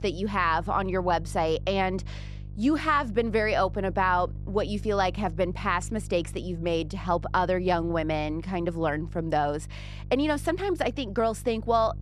that you have on your website. And you have been very open about what you feel like have been past mistakes that you've made to help other young women kind of learn from those. And, you know, sometimes I think girls think, well,